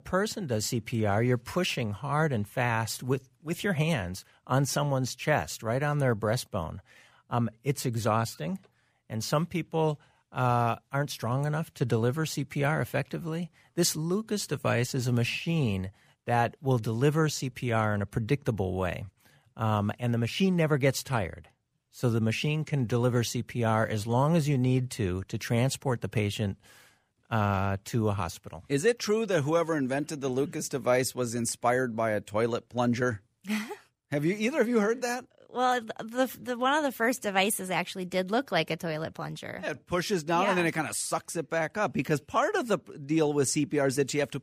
person does CPR, you're pushing hard and fast with with your hands on someone's chest, right on their breastbone. Um, it's exhausting, and some people uh, aren't strong enough to deliver CPR effectively. This Lucas device is a machine. That will deliver CPR in a predictable way. Um, and the machine never gets tired. So the machine can deliver CPR as long as you need to to transport the patient uh, to a hospital. Is it true that whoever invented the Lucas device was inspired by a toilet plunger? Have you, either of you heard that? Well, the, the, one of the first devices actually did look like a toilet plunger. Yeah, it pushes down yeah. and then it kind of sucks it back up because part of the deal with CPR is that you have to